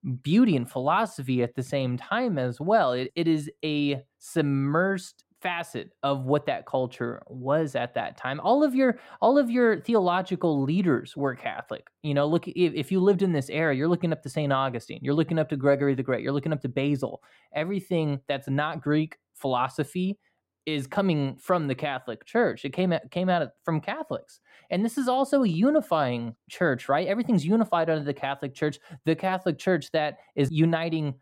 beauty and philosophy at the same time as well. it, it is a submersed, Facet of what that culture was at that time. All of your, all of your theological leaders were Catholic. You know, look if, if you lived in this era, you're looking up to Saint Augustine, you're looking up to Gregory the Great, you're looking up to Basil. Everything that's not Greek philosophy is coming from the Catholic Church. It came came out of, from Catholics, and this is also a unifying church, right? Everything's unified under the Catholic Church. The Catholic Church that is uniting